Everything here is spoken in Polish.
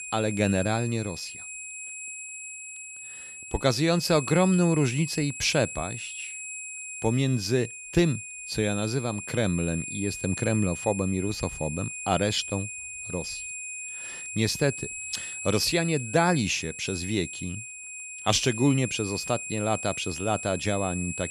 ale generalnie Rosja pokazujące ogromną różnicę i przepaść pomiędzy tym, co ja nazywam Kremlem i jestem kremlofobem i rusofobem, a resztą Rosji. Niestety, Rosjanie dali się przez wieki, a szczególnie przez ostatnie lata przez lata działań